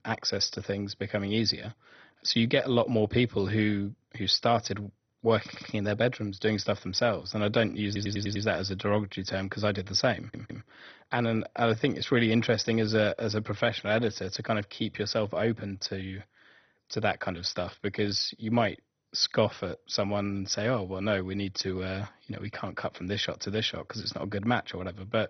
access to things becoming easier so you get a lot more people who who started working in their bedrooms doing stuff themselves and i don't use that as a derogatory term because i did the same and and i think it's really interesting as a as a professional editor to kind of keep yourself open to to that kind of stuff because you might scoff at someone and say oh well no we need to uh, you know we can't cut from this shot to this shot because it's not a good match or whatever but